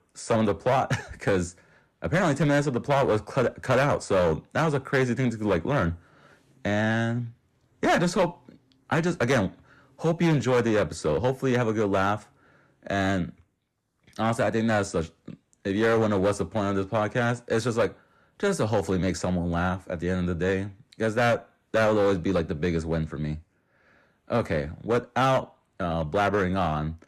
some of the plot because apparently ten minutes of the plot was cut out. So that was a crazy thing to like learn. And yeah, just hope I just again hope you enjoyed the episode. Hopefully you have a good laugh. And honestly, I think that's such if you ever wonder what's the point of this podcast, it's just like, just to hopefully make someone laugh at the end of the day. Because that that would always be like the biggest win for me. Okay. Without uh blabbering on,